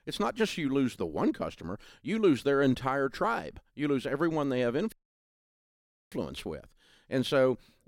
it's not just you lose the one customer you lose their entire tribe you lose everyone they have influence with and so